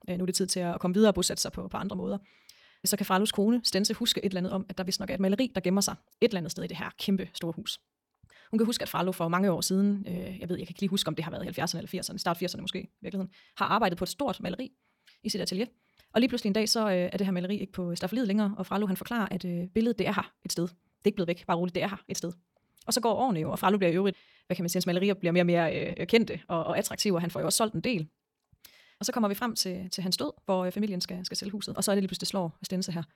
nu er det tid til at komme videre og bosætte sig på, på andre måder, så kan Freljus kone Stense huske et eller andet om, at der vist nok er et maleri, der gemmer sig, et eller andet sted i det her kæmpe store hus. Hun kan huske, at Frallo for mange år siden, øh, jeg ved, jeg kan ikke lige huske, om det har været i 70'erne eller 80'erne, start 80'erne måske i virkeligheden, har arbejdet på et stort maleri i sit atelier. Og lige pludselig en dag, så øh, er det her maleri ikke på staffeliet længere, og Frallo han forklarer, at øh, billedet det er her et sted. Det er ikke blevet væk, bare roligt, det er her et sted. Og så går årene jo, og Frallo bliver i øvrigt hvad kan man sige, hans malerier bliver mere og mere øh, kendte og, og attraktive, og han får jo også solgt en del. Og så kommer vi frem til, til hans død, hvor øh, familien skal, skal sælge huset, og så er det lige pludselig, det slår af stændelse her.